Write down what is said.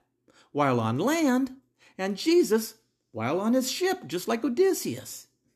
while on land and Jesus while on his ship, just like Odysseus.